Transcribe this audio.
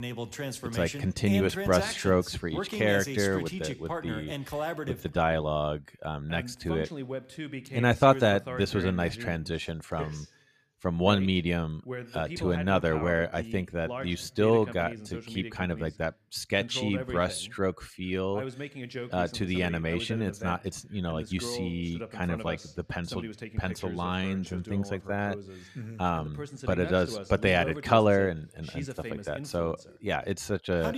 it's like continuous brush strokes for each character with the with the with the dialogue um, next to it and i thought that this was a nice transition from from one medium uh, to another where i think that you still got to keep kind of like that sketchy brush stroke feel uh, to the animation it's not it's you know like you see kind of like the pencil pencil lines and things like that mm-hmm. um, but it does. But they added color and, and, and stuff like that. So yeah, it's such a